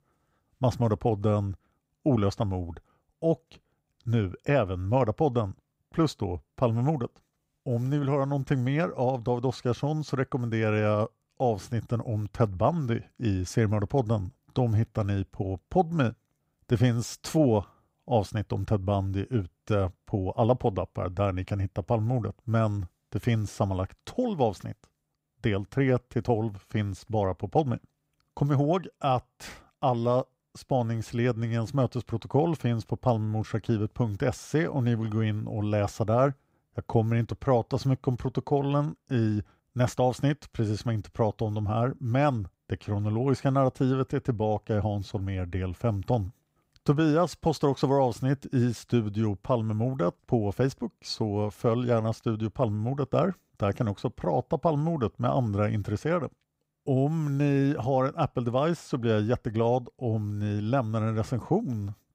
Massmördapodden, Olösta mord och nu även Mördapodden plus då Palmemordet. Om ni vill höra någonting mer av David Oscarsson så rekommenderar jag avsnitten om Ted Bandy i Seriemördarpodden. De hittar ni på Podmy. Det finns två avsnitt om Ted Bandy ute på alla poddappar där ni kan hitta palmordet. Men det finns sammanlagt tolv avsnitt. Del 3 till 12 finns bara på Podmy. Kom ihåg att alla spaningsledningens mötesprotokoll finns på palmordsarkivet.se och ni vill gå in och läsa där. Jag kommer inte att prata så mycket om protokollen i nästa avsnitt, precis som jag inte pratar om de här. Men det kronologiska narrativet är tillbaka i Hans Holmer del 15. Tobias postar också vår avsnitt i Studio Palmemordet på Facebook, så följ gärna Studio Palmemordet där. Där kan du också prata Palmemordet med andra intresserade. Om ni har en Apple-device så blir jag jätteglad om ni lämnar en recension